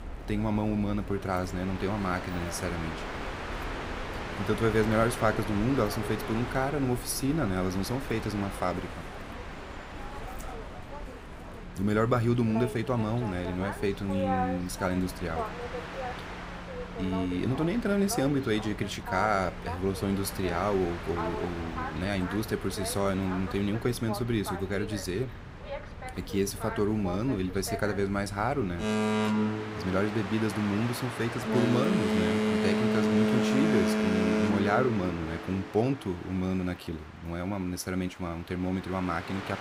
tem uma mão humana por trás, né? Não tem uma máquina necessariamente. Então tu vai ver as melhores facas do mundo, elas são feitas por um cara numa oficina, né? Elas não são feitas numa fábrica. O melhor barril do mundo é feito à mão, né? Ele não é feito em escala industrial. E eu não tô nem entrando nesse âmbito aí de criticar a revolução industrial ou, ou, ou né? a indústria por si só. Eu não, não tenho nenhum conhecimento sobre isso. O que eu quero dizer é que esse fator humano, ele vai ser cada vez mais raro, né? As melhores bebidas do mundo são feitas por humanos, né? Com técnicas muito antigas, com um olhar humano, né? Com um ponto humano naquilo. Não é uma, necessariamente uma, um termômetro, uma máquina que